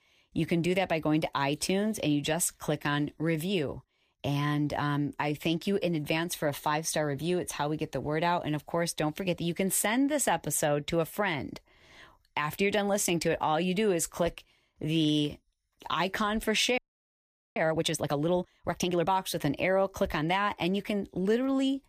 you can do that by going to itunes and you just click on review and um, i thank you in advance for a five star review it's how we get the word out and of course don't forget that you can send this episode to a friend after you're done listening to it all you do is click the icon for share which is like a little rectangular box with an arrow click on that and you can literally